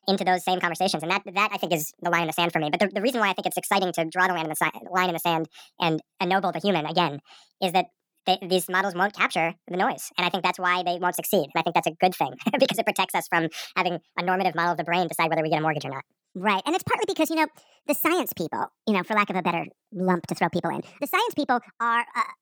into those same conversations and that that i think is the line in the sand for me but the the reason why i think it's exciting to draw the, land in the si- line in the sand and ennoble the human again is that they, these models won't capture the noise and i think that's why they won't succeed and i think that's a good thing because it protects us from having a normative model of the brain decide whether we get a mortgage or not right and it's partly because you know the science people you know for lack of a better lump to throw people in the science people are uh, uh,